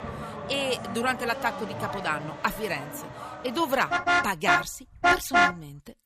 e durante l'attacco di Capodanno a Firenze e dovrà pagarsi personalmente